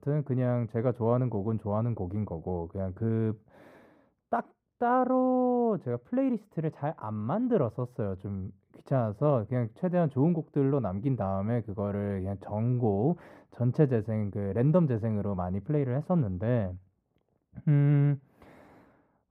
그냥 제가 좋아하는 곡은 좋아하는 곡인 거고 그냥 그~ 딱 따로 제가 플레이리스트를 잘안 만들었었어요 좀 귀찮아서 그냥 최대한 좋은 곡들로 남긴 다음에 그거를 그냥 전곡 전체 재생 그~ 랜덤 재생으로 많이 플레이를 했었는데 음~